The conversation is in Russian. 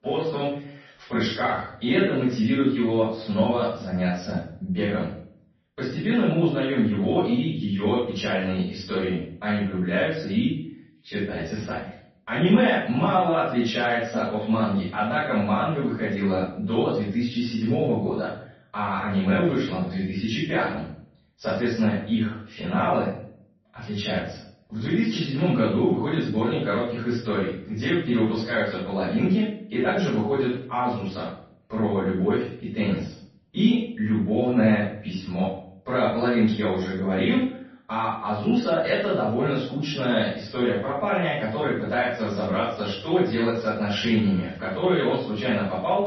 в прыжках, и это мотивирует его снова заняться бегом. Постепенно мы узнаем его и ее печальные истории. Они влюбляются и читайте сами. Аниме мало отличается от манги, однако манга выходила до 2007 года, а аниме вышло в 2005. Соответственно, их финалы отличаются. В 2007 году выходит сборник коротких историй, где перевыпускаются половинки, и также выходит Азуса про любовь и теннис. И любовное письмо. Про половинки я уже говорил, а Азуса — это довольно скучная история про парня, который пытается разобраться, что делать с отношениями, в которые он случайно попал,